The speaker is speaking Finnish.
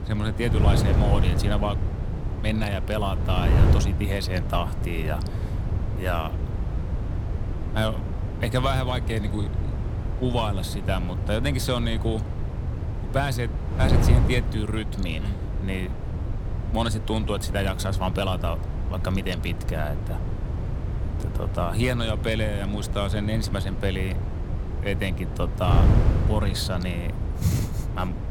tietynlaiseen moodiin, että siinä vaan mennään ja pelataan ja tosi tiheeseen tahtiin. Ja, ja... Ehkä vähän vaikea niin kuin kuvailla sitä, mutta jotenkin se on, niin kuin, kun pääset, pääset siihen tiettyyn rytmiin, mm. niin monesti tuntuu, että sitä jaksaisi vaan pelata vaikka miten pitkään. Että, että tota, hienoja pelejä ja muistaa sen ensimmäisen pelin etenkin tota Porissa, niin